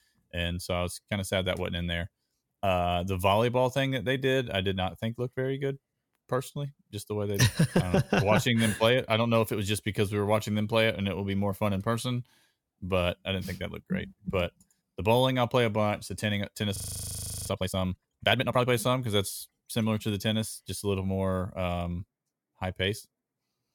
And so I was kind of sad that wasn't in there. Uh, the volleyball thing that they did, I did not think looked very good, personally. Just the way they did. uh, watching them play it. I don't know if it was just because we were watching them play it, and it will be more fun in person. But I didn't think that looked great. But the bowling, I'll play a bunch. The ten- tennis, I'll play some. Badminton, I'll probably play some because that's similar to the tennis, just a little more um, high pace.